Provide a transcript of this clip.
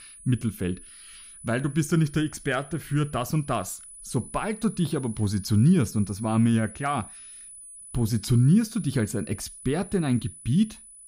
Mittelfeld. Weil du bist ja nicht der Experte für das und das. Sobald du dich aber positionierst, und das war mir ja klar, positionierst du dich als ein Experte in ein Gebiet,